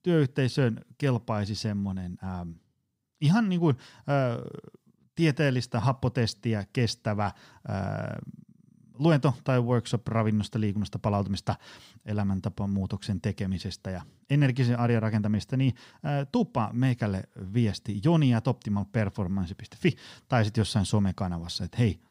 työyhteisöön kelpaisi semmoinen ihan niinku, ää, tieteellistä, happotestiä kestävä – luento tai workshop ravinnosta, liikunnasta, palautumista, elämäntapa muutoksen tekemisestä ja energisen arjen rakentamista, niin äh, tuupa meikälle viesti Joni tai sitten jossain somekanavassa, että hei,